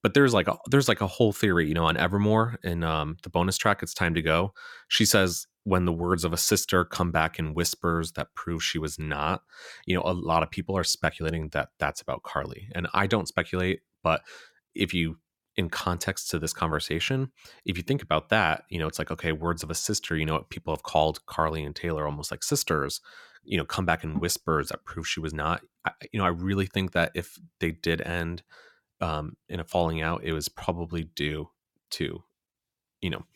But there's like, a, there's like a whole theory, you know, on Evermore in um, the bonus track, it's time to go. She says when the words of a sister come back in whispers that prove she was not, you know, a lot of people are speculating that that's about Carly. And I don't speculate. But if you in context to this conversation, if you think about that, you know, it's like, okay, words of a sister, you know, what people have called Carly and Taylor almost like sisters, you know, come back in whispers that prove she was not. I, you know, I really think that if they did end um, in a falling out, it was probably due to, you know,